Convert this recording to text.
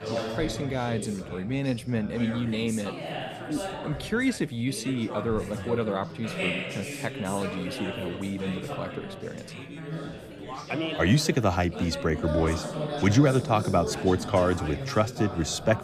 you know, pricing guides, inventory management—I mean, you name it. I'm curious if you see other like what other opportunities for kind of technology you see to kind of weave into the collector experience. I mean, are you sick of the hype beast breaker boys? Would you rather talk about sports cards with trusted,